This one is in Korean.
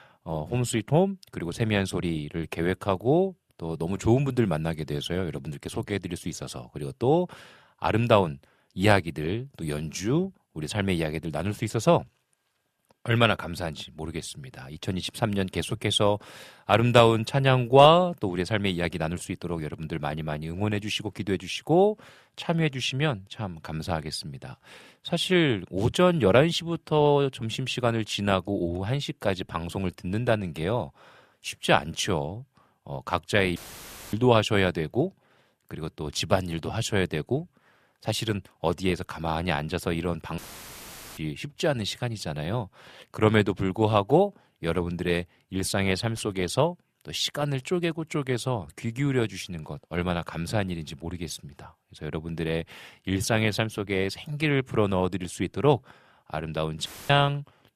홈스윗홈 어, 그리고 세미한 소리를 계획하고 또 너무 좋은 분들 만나게 돼서요 여러분들께 소개해 드릴 수 있어서 그리고 또 아름다운 이야기들 또 연주 우리 삶의 이야기들 나눌 수 있어서 얼마나 감사한지 모르겠습니다. 2023년 계속해서 아름다운 찬양과 또 우리 삶의 이야기 나눌 수 있도록 여러분들 많이 많이 응원해 주시고 기도해 주시고 참여해 주시면 참 감사하겠습니다. 사실 오전 11시부터 점심시간을 지나고 오후 1시까지 방송을 듣는다는 게요 쉽지 않죠. 어, 각자의 일터에서 일도 하셔야 되고 그리고 또 집안일도 하셔야 되고 사실은 어디에서 가만히 앉아서 이런 방송을 것이 쉽지 않은 시간이잖아요 그럼에도 불구하고 여러분들의 일상의 삶 속에서 또 시간을 쪼개고 쪼개서 귀 기울여 주시는 것 얼마나 감사한 일인지 모르겠습니다 그래서 여러분들의 일상의 삶 속에 생기를 불어넣어 드릴 수 있도록 아름다운 찬양